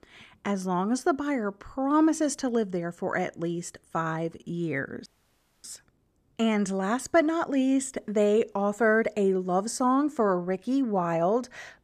as long as the buyer promises to live there for at least five years. And last but not least, they offered a love song for Ricky Wilde